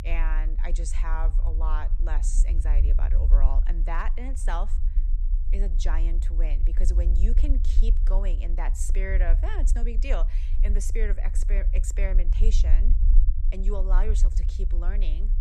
And I just have a lot less anxiety about it overall. And that in itself, is a giant win because when you can keep going in that spirit of, eh, it's no big deal, in the spirit of exper- experimentation, and you allow yourself to keep learning,